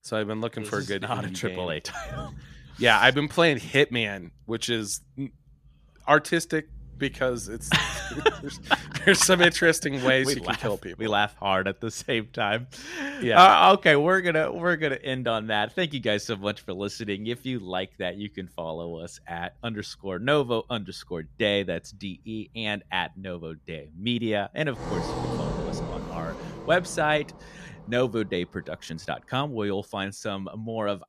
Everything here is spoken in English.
so I've been looking for a good not a AAA title. Yeah, I've been playing Hitman, which is. Artistic. Because it's there's, there's some interesting ways we you can laugh. kill people. We laugh hard at the same time. Yeah. Uh, okay. We're gonna we're gonna end on that. Thank you guys so much for listening. If you like that, you can follow us at underscore novo underscore day. That's D E and at novo day media. And of course, you can follow us on our website, NovoDayProductions.com, where you'll find some more of